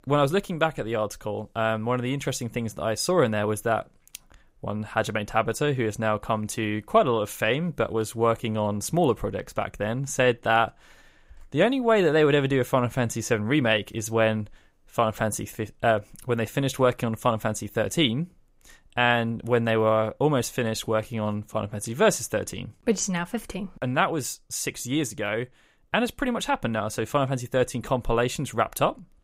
when I was looking back at the article, um, one of the interesting things that I saw in there was that one Hajime Tabata, who has now come to quite a lot of fame, but was working on smaller projects back then, said that the only way that they would ever do a Final Fantasy VII remake is when Final Fantasy fi- uh, when they finished working on Final Fantasy XIII, and when they were almost finished working on Final Fantasy Versus thirteen. which is now fifteen. And that was six years ago, and it's pretty much happened now. So Final Fantasy XIII compilations wrapped up.